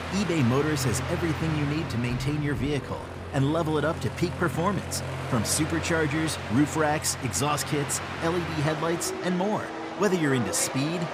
eBay Motors has everything you need to maintain your vehicle and level it up to peak performance from superchargers, roof racks, exhaust kits, LED headlights, and more. Whether you're into speed,